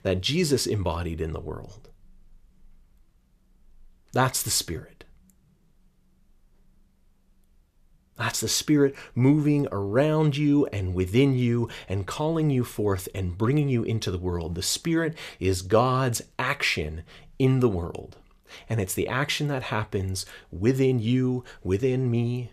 that jesus embodied in the world that's the spirit That's the Spirit moving around you and within you and calling you forth and bringing you into the world. The Spirit is God's action in the world. And it's the action that happens within you, within me,